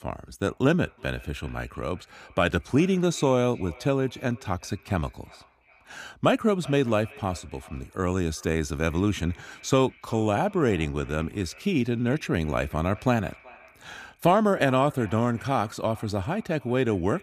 that limit beneficial microbes by depleting the soil with tillage and toxic chemicals. Microbes made life possible from the earliest days of evolution, so collaborating with them is key to nurturing life on our planet. Farmer and author Dorn Cox offers a high tech way to